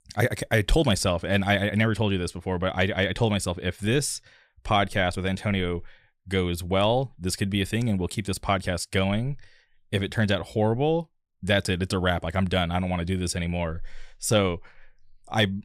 I, I, I told myself, and I, I never told you this before, but I I told myself if this podcast with Antonio goes well, this could be a thing, and we'll keep this podcast going. If it turns out horrible, that's it. It's a wrap. Like I'm done. I don't want to do this anymore. So I